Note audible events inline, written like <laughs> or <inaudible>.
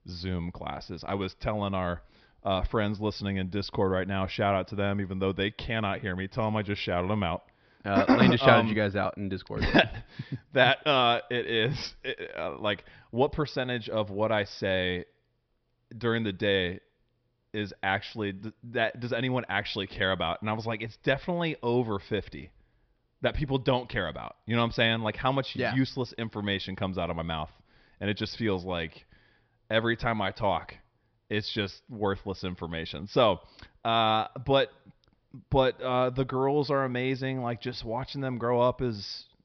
Zoom classes. I was telling our uh, friends listening in Discord right now, shout out to them, even though they cannot hear me. Tell them I just shouted them out. Uh, lane just <coughs> shouted um, you guys out in discord <laughs> that uh it is it, uh, like what percentage of what i say during the day is actually th- that does anyone actually care about and i was like it's definitely over 50 that people don't care about you know what i'm saying like how much yeah. useless information comes out of my mouth and it just feels like every time i talk it's just worthless information so uh but But uh, the girls are amazing. Like just watching them grow up is